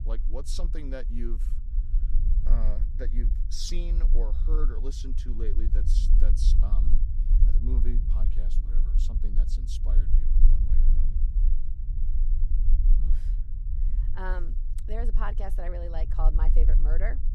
like what's something that you've uh, that you've seen or heard or listened to lately? That's that's um, either movie, podcast, whatever. Something that's inspired you in one way or another. Oof. Um, there is a podcast that I really like called My Favorite Murder.